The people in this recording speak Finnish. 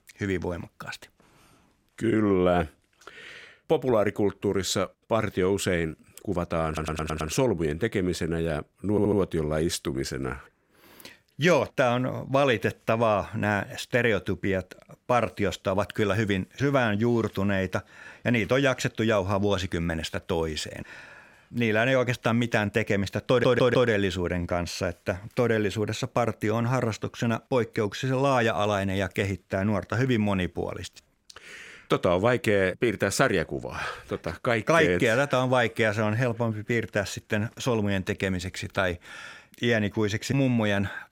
hyvin voimakkaasti. Kyllä. Populaarikulttuurissa partio usein kuvataan solmujen tekemisenä ja nuotiolla istumisena. Joo, tämä on valitettavaa. Nämä stereotypiat partiosta ovat kyllä hyvin syvään juurtuneita ja niitä on jaksettu jauhaa vuosikymmenestä toiseen. Niillä ei oikeastaan mitään tekemistä todellisuuden kanssa, että todellisuudessa partio on harrastuksena poikkeuksellisen laaja-alainen ja kehittää nuorta hyvin monipuolisesti. Totta on vaikea piirtää sarjakuvaa. Totta, kaikkea. tätä on vaikea. Se on helpompi piirtää sitten solmujen tekemiseksi tai iänikuiseksi mummojen